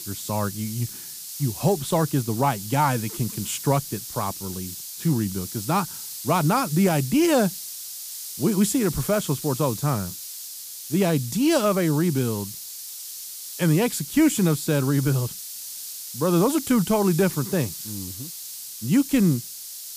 you're Sark, you, you you hope Sark is the right guy that can construct it properly to rebuild. Because not, Rod, not the idea, we, we see it in professional sports all the time. The idea of a rebuild and the execution of said rebuild, brother, those are two totally different things. hmm. You can,